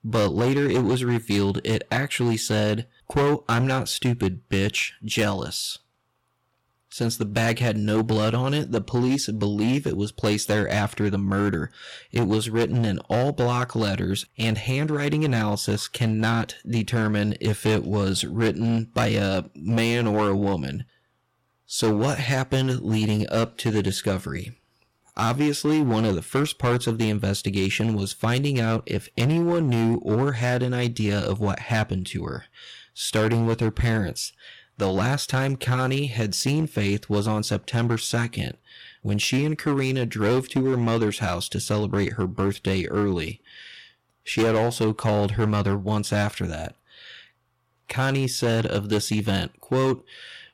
But later it was revealed it actually said, quote, I'm not stupid, bitch, jealous. Since the bag had no blood on it, the police believe it was placed there after the murder. It was written in all block letters, and handwriting analysis cannot determine if it was written by a man or a woman. So, what happened leading up to the discovery? Obviously, one of the first parts of the investigation was finding out if anyone knew or had an idea of what happened to her, starting with her parents. The last time Connie had seen Faith was on September 2nd, when she and Karina drove to her mother's house to celebrate her birthday early. She had also called her mother once after that. Connie said of this event, quote,